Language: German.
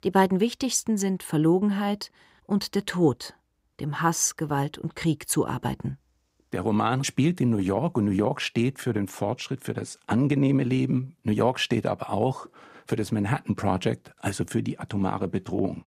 Die beiden wichtigsten sind Verlogenheit und der Tod, dem Hass, Gewalt und Krieg zu arbeiten. Der Roman spielt in New York, und New York steht für den Fortschritt, für das angenehme Leben, New York steht aber auch für das Manhattan Project, also für die atomare Bedrohung.